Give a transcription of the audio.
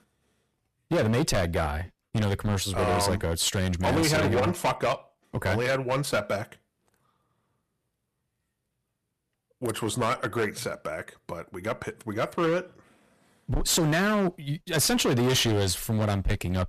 Yeah, the Maytag guy. You know the commercials where um, there's like a strange man. Only had, had one fuck up. Okay. Only had one setback. Which was not a great setback, but we got pit- we got through it. So now, essentially, the issue is, from what I'm picking up